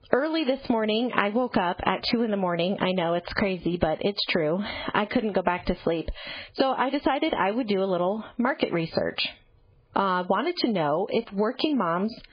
early this morning i woke up at 2 in the morning i know it's crazy but it's true i couldn't go back to sleep so i decided i would do a little market research i uh, wanted to know if working moms